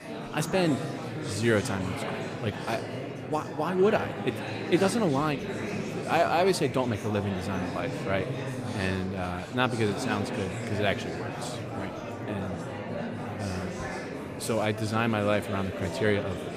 I spend zero time on school. Like I why why would I? It it doesn't align. I, I always say don't make a living design a life, right? And uh, not because it sounds good, because it actually works, right? And uh so I design my life around the criteria of